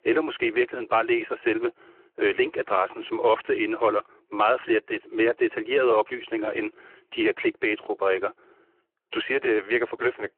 Eller måske i virkeligheden bare læser selve linkadressen, som ofte indeholder meget flere, det- mere detaljerede oplysninger, end de her clickbait-rubrikker. Du siger, det virker forbløffende